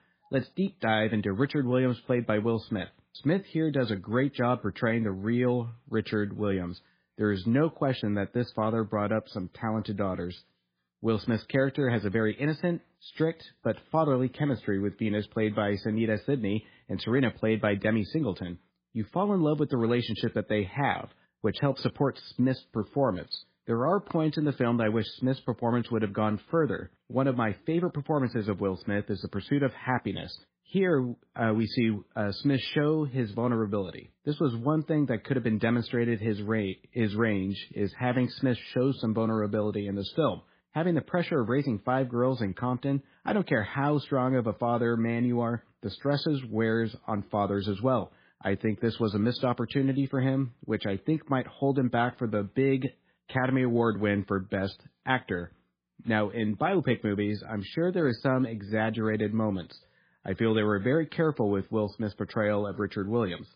Let's deep dive into Richard Williams, played by Will Smith. Smith here does a great job portraying the real Richard Williams. There is no question that this father brought up some talented daughters. Will Smith's character has a very innocent, strict, but fatherly chemistry with Venus, played by Sunita Sidney, and Serena, played by Demi Singleton. You fall in love with the relationship that they have, which helps support Smith's performance there are points in the film that i wish smith's performance would have gone further one of my favorite performances of will smith is the pursuit of happiness here uh, we see uh, smith show his vulnerability this was one thing that could have been demonstrated his, ra- his range is having smith show some vulnerability in this film having the pressure of raising five girls in compton i don't care how strong of a father or man you are the stresses wears on fathers as well i think this was a missed opportunity for him which i think might hold him back for the big Academy Award win for Best Actor. Now, in biopic movies, I'm sure there is some exaggerated moments. I feel they were very careful with Will Smith's portrayal of Richard Williams.